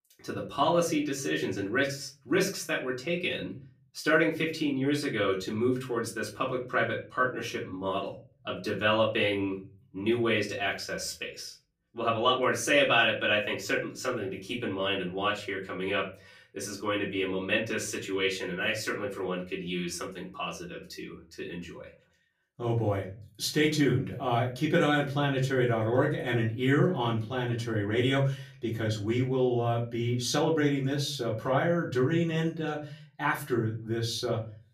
to the policy decisions and risks risks that were taken starting 15 years ago to move towards this public private partnership model of developing new ways to access space we'll have a lot more to say about it but i think certainly something to keep in mind and watch here coming up this is going to be a momentous situation and i certainly for one could use something positive to to enjoy oh boy stay tuned uh, keep an eye on planetary.org and an ear on planetary radio because we will uh, be celebrating this uh, prior during and uh, after this uh,